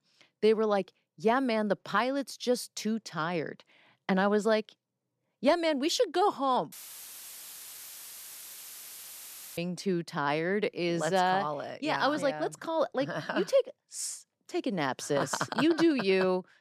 they were like, "Yeah, man, the pilot's just too tired," and I was like, "Yeah, man, we should go home." doing too tired is let's uh, call it. Yeah, yeah. I was yeah. like, "Let's call it." Like you take take a nap, sis. You do you.